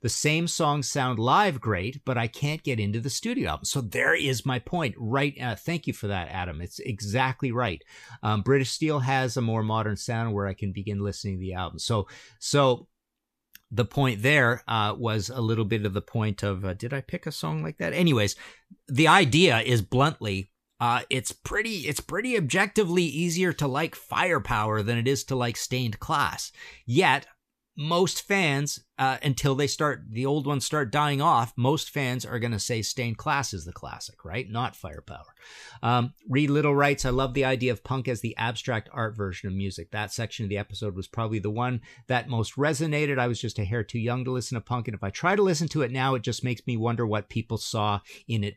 The same songs sound live great, but I can't get into the studio album. So, there is my point, right? Uh, thank you for that, Adam. It's exactly right. Um, British Steel has has a more modern sound where I can begin listening to the album so so the point there uh, was a little bit of the point of uh, did I pick a song like that anyways the idea is bluntly uh, it's pretty it's pretty objectively easier to like firepower than it is to like stained class yet most fans, uh, until they start, the old ones start dying off. Most fans are going to say "Stained Glass" is the classic, right? Not "Firepower." Um, Reed Little writes, "I love the idea of punk as the abstract art version of music." That section of the episode was probably the one that most resonated. I was just a hair too young to listen to punk, and if I try to listen to it now, it just makes me wonder what people saw in it